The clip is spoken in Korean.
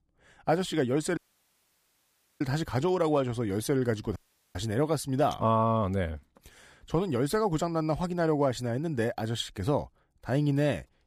아저씨가 열쇠를 다시 가져오라고 하셔서 열쇠를 가지고 다시 내려갔습니다 아네 저는 열쇠가 고장났나 확인하려고 하시나 했는데, 아저씨께서, 다행이네,